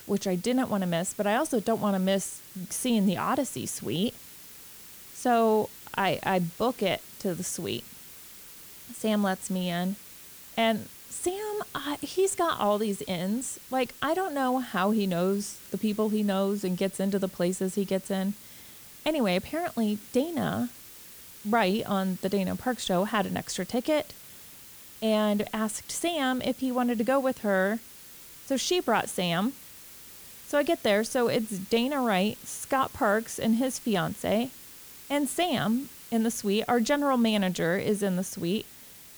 which I didn't want to miss, but I also don't want to miss seeing the Odyssey suite. So I, I book it to the suite. Sam lets me in, and... Sam, uh, he's got all these in's. Like, I don't know how he knows the people he knows and gets into the places he gets in. Anyway, apparently Dana Wright on the Dana Parks show had an extra ticket and asked Sam if he wanted to go with her. So she brought Sam. So I get there, so it's Dana Wright, Scott Parks and his fiance, and Sam in the suite. Our general manager is in the suite.